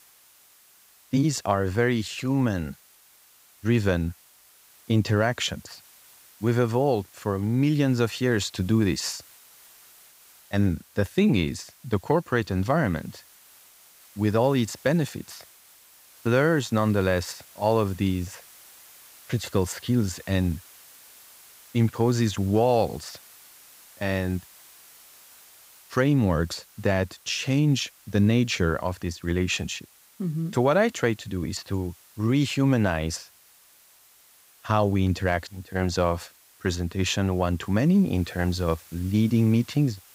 These are very human driven interactions. We've evolved for millions of years to do this and the thing is, the corporate environment, with all its benefits, blurs nonetheless all of these critical skills and imposes walls and frameworks that change the nature of this relationship. Mm-hmm. so what i try to do is to rehumanize how we interact in terms of presentation one-to-many, in terms of leading meetings,